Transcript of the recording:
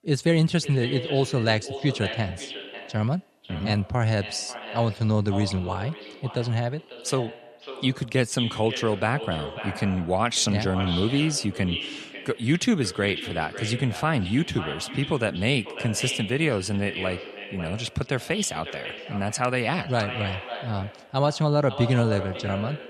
it's very interesting that it also lacks the future tense german mm-hmm. and perhaps i want to know the reason why it doesn't have it so you could get some cultural background you can watch some yeah. german movies you can go, youtube is great for that because you can find youtubers people that make consistent videos and they like you know, just put their face out there and that's how they act. Right, right. Um, I'm watching a lot of beginner level German